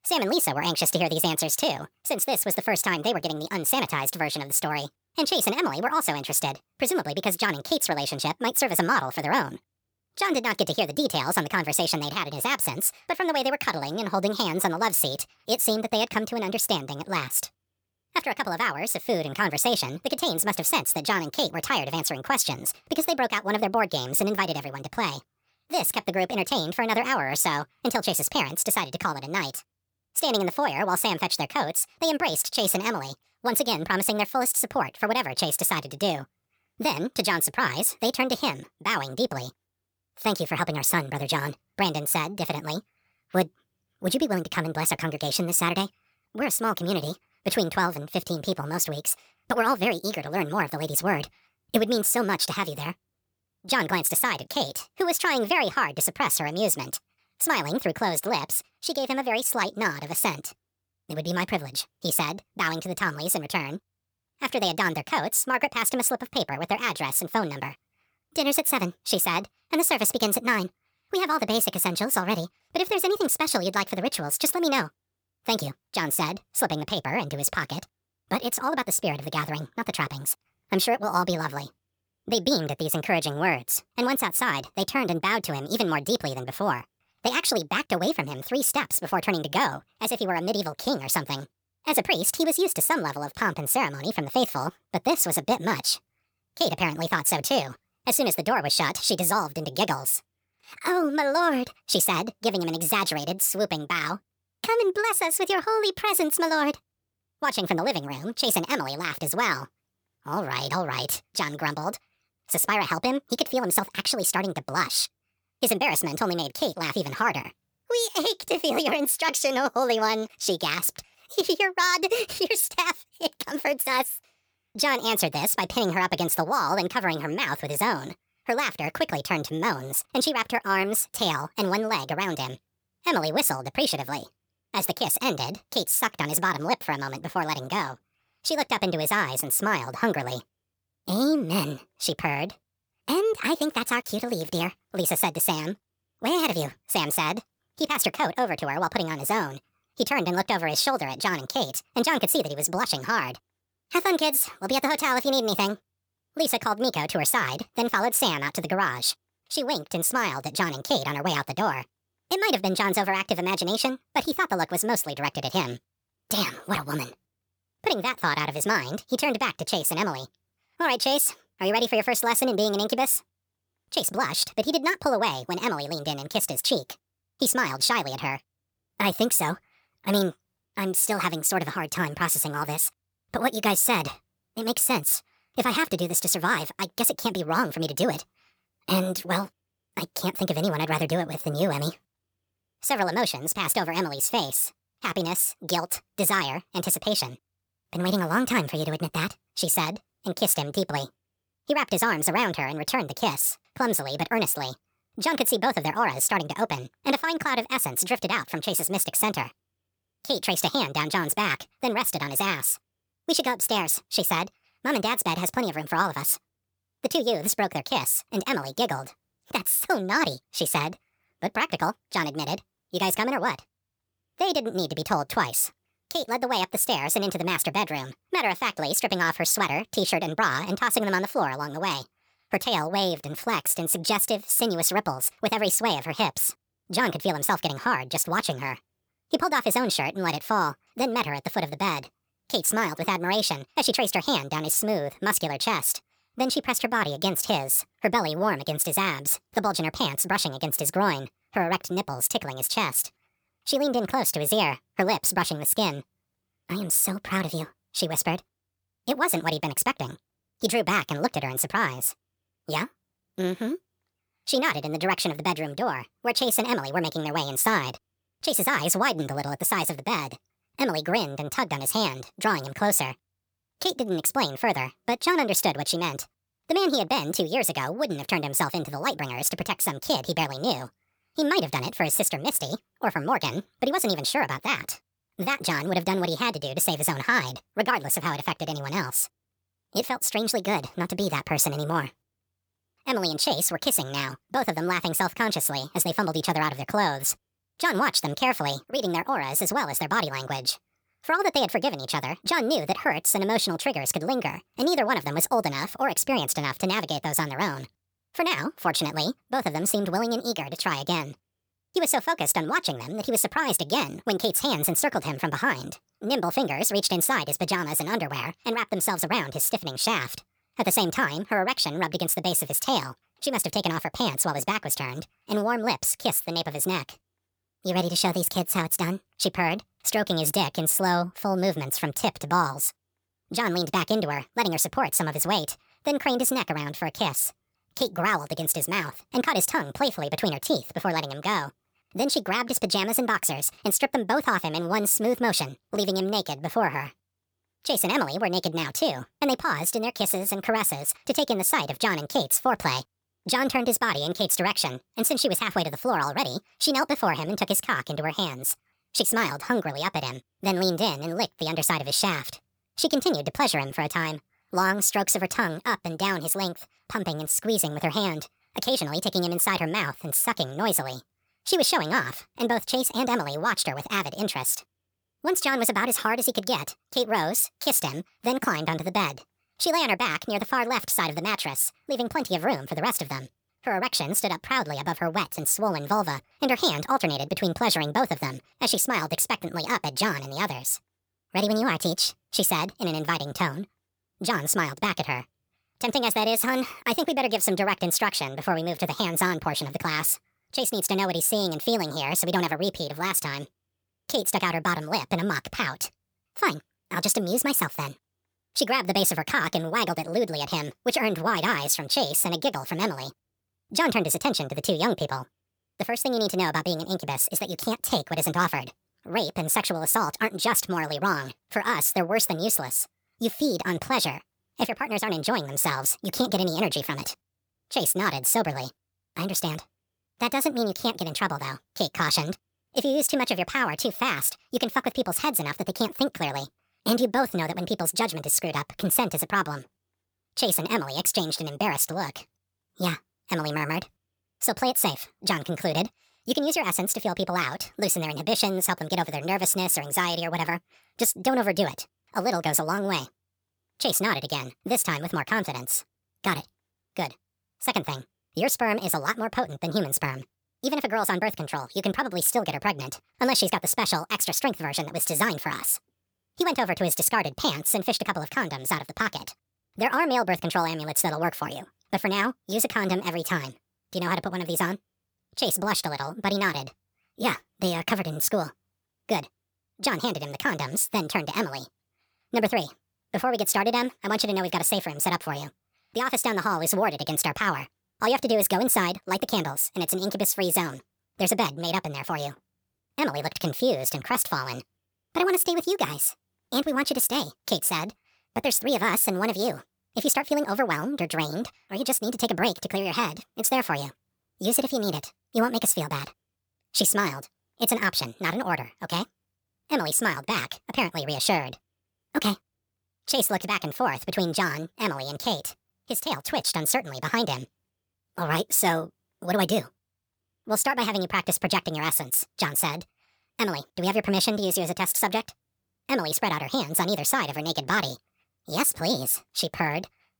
Sam and Lisa were anxious to hear these answers, too, since this was the first time they were getting the unsanitized version of the story. And Chase and Emily were also interested, presumably because John and Kate's relationship might serve as a model for their own. John did not get to hear the details on the conversation they'd had in his absence, but from the way they were cuddling and holding hands on the love seat, it seemed that they had come to an understanding at last after a couple of hours of food and conversation, the catains must have sensed that john and kate were tired of answering questions, because they broke out one of their board games and invited everyone to play. this kept the group entertained for another hour or so, until chase's parents decided to call it a night. standing in the foyer while sam fetched their coats, they embraced chase and emily, once again promising their fullest support for whatever chase decided to do. Then, to John's surprise, they turned to him, bowing deeply. "Thank you for helping our son, Brother John," Brandon said diffidently. "Would would you be willing to come and bless our congregation this Saturday? We're a small community, between 12 and 15 people most weeks, but we're all very eager to learn more of the lady's word. It would mean so much to have you there." John glanced aside at Kate who was trying very hard to suppress her amusement smiling through closed lips she gave him a very slight nod of assent it would be my privilege he said bowing to the tomleys in return. after they had donned their coats margaret passed him a slip of paper with their address and phone number dinner's at seven she said and the service begins at nine we have all the basic essentials already. But if there's anything special you'd like for the rituals, just let me know. Thank you, John said, slipping the paper into his pocket. But it's all about the spirit of the gathering, not the trappings. I'm sure it will all be lovely. They beamed at these encouraging words, and once outside, they turned and bowed to him even more deeply than before. They actually backed away from him three steps before turning to go, as if he were a medieval king or something. As a priest, he was used to some level of pomp and ceremony from the faithful, but this was a bit much. Kate apparently thought so too. As soon as the door was shut, she dissolved into giggles. Oh, my lord, she said, giving him an exaggerated, swooping bow. Come and bless us with your holy presence, my lord. Watching from the living room, Chase and Emily laughed as well. All right, all right, John grumbled. Suspira help him, he could feel himself actually starting to blush. His embarrassment only made Kate laugh even harder. We ache to feel your instruction, oh holy one, she gasped. Your rod, your staff, it comforts us. John answered this by pinning her up against the wall and covering her mouth with his own. Her laughter quickly turned to moans, and she wrapped her arms, tail, and one leg around him. Emily whistled appreciatively. As the kiss ended, Kate sucked on his bottom lip for a moment before letting go. She looked up into his eyes and smiled hungrily. Amen, she purred. And I think that's our cue to leave, dear, Lisa said to Sam. Way ahead of you, Sam said. He passed her coat over to her while putting on his own. He turned and looked over his shoulder at John and Kate, and John could see that he was blushing hard. Have fun, kids. We'll be at the hotel if you need anything. Lisa called Miko to her side, then followed Sam out to the garage. She winked and smiled at John and Kate on her way out the door. It might have been John's overactive imagination, but he thought the look was mostly directed at him. Damn, what a woman. Putting that thought out of his mind, he turned back to Chase and Emily. All right, Chase. Are you ready for your first lesson in being an incubus? Chase blushed, but he did not pull away when Emily leaned in and kissed his cheek. He smiled shyly at her. I think so. I mean, I'm still having sort of a hard time processing all this. But what you guys said, it makes sense. If I have to do this to survive, I guess it can't be wrong for me to do it. And, well, I can't think of anyone I'd rather do it with than you, Emmy. Several emotions passed over Emily's face happiness, guilt, desire, anticipation. Been waiting a long time for you to admit that, she said, and kissed him deeply. He wrapped his arms around her and returned the kiss. Clumsily but earnestly. John could see both of their auras starting to open, and a fine cloud of essence drifted out from Chase's mystic center. Kate traced a hand down John's back, then rested on his ass. We should go upstairs, she said. Mom and Dad's bed has plenty of room for all of us. The two youths broke their kiss, and Emily giggled. That's so naughty, she said. But practical, John admitted. You guys coming or what? They didn't need to be told twice. Kate led the way up the stairs and into the master bedroom, matter of factly stripping off her sweater, t shirt, and bra and tossing them on the floor along the way. Her tail waved and flexed in suggestive, sinuous ripples with every sway of her hips. John could feel himself getting hard just watching her. He pulled off his own shirt and let it fall, then met her at the foot of the bed. Kate smiled with admiration as she traced her hand down his smooth, muscular chest. Then she pressed her body against his, her belly warm against his abs, the bulge in her pants brushing against his groin, her erect nipples tickling his chest. She leaned in close to his ear, her lips brushing the skin. I am so proud of you, she whispered. It wasn't what he'd been expecting. He drew back and looked at her in surprise. Yeah? Mm hmm. She nodded in the direction of the bedroom door, where Chase and Emily were making their way inside. Chase's eyes widened a little at the size of the bed. Emily grinned and tugged on his hand, drawing him closer. Kate didn't explain further, but John understood what she meant. The man he had been two years ago wouldn't have turned himself into the Lightbringers to protect some kid he barely knew. He might have done it for his sister Misty, or for Morgan, but he wasn't even sure about that. That John would have done what he had to do to save his own hide, regardless of how it affected anyone else. It felt strangely good not to be that person anymore. Emily and Chase were kissing now. Both of them laughing self consciously as they fumbled each other out of their clothes. John watched them carefully, reading their auras as well as their body language. For all that they had forgiven each other, John knew that hurts and emotional triggers could linger, and neither one of them was old enough or experienced enough to navigate those on their own. For now, fortunately, both of them seemed willing and eager to try again. He was so focused on watching them that he was surprised again when Kate's hands encircled him from behind. Nimble fingers reached inside his pajamas and underwear and wrapped themselves around his stiffening shaft. At the same time, her erection rubbed against the base of his tail. She must have taken off her pants while his back was turned. And warm lips kissed the nape of his neck. You ready to show these kids how it's done? She purred. Stroking his dick in slow, full movements from tip to balls. John leaned back into her, letting her support some of his weight, then craned his neck around for a kiss. Kate growled against his mouth and caught his tongue playfully between her teeth before letting him go. Then she grabbed his pajamas and boxers and stripped them both off him in one smooth motion, leaving him naked before her. Chase and Emily were naked now too, and they paused in their kisses and caresses to take in the sight of John and Kate's foreplay. John turned his body in Kate's direction, and since she was halfway to the floor already, she knelt before him and took his cock into her hands. She smiled hungrily up at him, then leaned in and licked the underside of his shaft. She continued to pleasure him for a time, long strokes of her tongue up and down his length. Pumping and squeezing with her hand, occasionally taking him inside her mouth and sucking noisily. She was showing off, and both Chase and Emily watched her with avid interest. Once John was about as hard as he could get, Kate rose, kissed him, then climbed onto the bed. She lay on her back near the far left side of the mattress, leaving plenty of room for the rest of them. Her erection stood up proudly above her wet and swollen vulva, and her hand alternated between pleasuring both of them, as she smiled expectantly up at John and the others. Ready when you are, teach, she said in an inviting tone. John smiled back at her. Tempting as that is, hun, I think we'd better give some direct instruction before we move to the hands-on portion of the class. Chase needs to know what he's seeing and feeling here so we don't have a repeat of last time. Kate stuck out her bottom lip in a mock pout. Fine, I'll just amuse myself then. She grabbed the base of her cock and waggled it lewdly at him, which earned wide eyes from Chase and a giggle from Emily. John turned his attention to the two young people. The first thing you need to know about being an incubus is that you can't take what isn't offered. Rape and sexual assault aren't just morally wrong. For us, they're worse than useless. You feed on pleasure. If your partners aren't enjoying themselves, you can't get any energy from it. Chase nodded soberly. I understand. That doesn't mean you can't get in trouble, though, Kate cautioned. If you use too much of your power too fast, you can fuck with people's heads enough that they can't think clearly. And you both know that when people's judgment is screwed up, consent is a problem. Chase and Emily exchanged an embarrassed look. Yeah, Emily murmured. So play it safe, John concluded. You can use your essence to feel people out, loosen their inhibitions, help them get over their nervousness or anxiety or whatever. Just don't overdo it. A little goes a long way. Chase nodded again, this time with more confidence. Got it. Good. Second thing, your sperm is a lot more potent than human sperm. Even if a girl's on birth control, you can probably still get her pregnant, unless she's got the special, extra strength version that was designed for us. He went over to his discarded pants and fished a couple of condoms out of the pocket. There are male birth control amulets that'll work for you, but for now, use a condom every time. Do you know how to put one of these on? Chase blushed a little, but he nodded. Yeah, they, uh, covered in school. Good. John handed him the condoms, then turned to Emily. Number three. Before we get started, Em, I want you to know we've got a safe room set up for you. The office down the hall is warded against our power. All you have to do is go inside, light the candles, and it's an incubus-free zone. There's a bed made up in there for you. Emily looked confused and crestfallen. But I want to stay with you guys. And we want you to stay, Kate said. But there's three of us and one of you. If you start feeling overwhelmed or drained, or you just need to take a break to clear your head, it's there for you. Use it if you need it. You won't make us feel bad. She smiled. It's an option, not an order, okay? Emily smiled back, apparently reassured. Okay. Chase looked back and forth between John, Emily, and Kate. His tail twitched uncertainly behind him. All right, so what do I do? We'll start by having you practice projecting your essence, John said. Emily, do we have your permission to use you as a test subject? Emily spread out her hands on either side of her naked body. Yes, please, she purred.